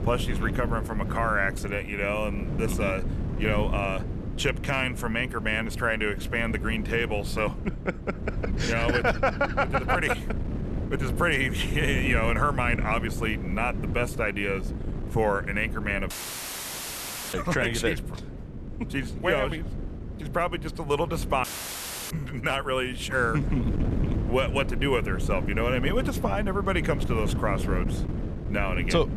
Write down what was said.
Plus she's mm-hmm. recovering from a car accident, you know, and this, mm-hmm. uh, you know, uh, chip kind from man is trying to expand the green table. So, you know, which, which is a pretty, which is a pretty, you know, in her mind, obviously not the best ideas for an anchor man of she's, you she's, She's probably just a little despondent not really sure what, what to do with herself. You know what I mean? Which is fine. Everybody comes to those crossroads now and again. So,